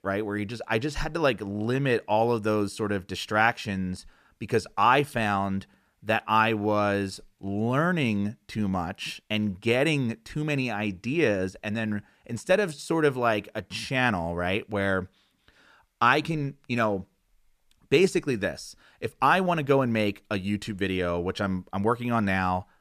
right where you just i just had to like limit all of those sort of distractions because i found that i was learning too much and getting too many ideas and then instead of sort of like a channel right where i can you know basically this if i want to go and make a youtube video which i'm i'm working on now